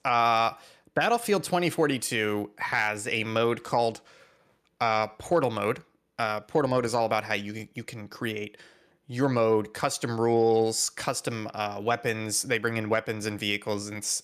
uh Battlefield 2042 has a mode called uh Portal mode. Uh Portal mode is all about how you you can create your mode, custom rules, custom uh, weapons. They bring in weapons and vehicles and,